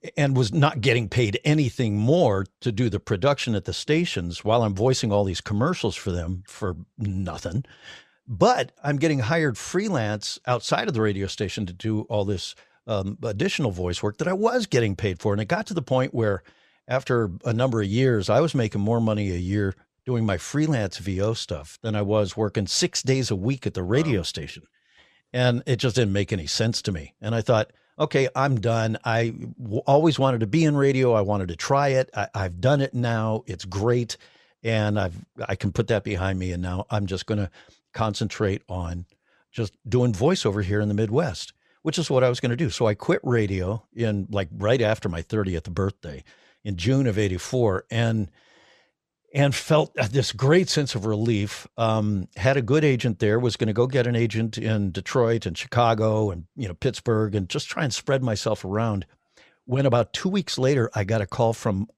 and was not getting paid anything more to do the production at the stations while i'm voicing all these commercials for them for nothing but i'm getting hired freelance outside of the radio station to do all this um, additional voice work that i was getting paid for and it got to the point where after a number of years i was making more money a year doing my freelance vo stuff than i was working six days a week at the radio wow. station and it just didn't make any sense to me and i thought Okay, I'm done. I w- always wanted to be in radio. I wanted to try it. I- I've done it now. It's great, and I've I can put that behind me. And now I'm just going to concentrate on just doing voiceover here in the Midwest, which is what I was going to do. So I quit radio in like right after my 30th birthday, in June of '84, and. And felt this great sense of relief. Um, had a good agent there. Was going to go get an agent in Detroit and Chicago and you know Pittsburgh and just try and spread myself around. When about two weeks later, I got a call from